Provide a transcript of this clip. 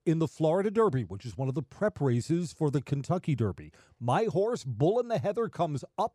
in the Florida Derby, which is one of the prep races for the Kentucky Derby. My horse, Bull in the Heather, comes up